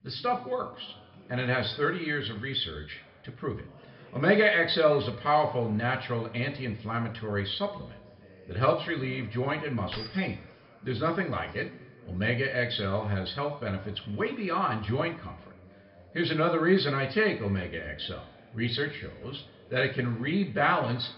The stuff works, and it has 30 years of research to prove it. Omega XL is a powerful natural anti inflammatory supplement that helps relieve joint and muscle pain. There's nothing like it. Omega XL has health benefits way beyond joint comfort. Here's another reason I take Omega XL research shows that it can rebalance